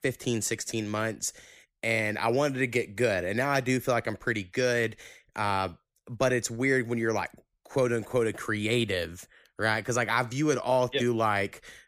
15, 16 months and I wanted to get good. And now I do feel like I'm pretty good. Uh, but it's weird when you're like quote unquote a creative, right? Because like I view it all through yep. like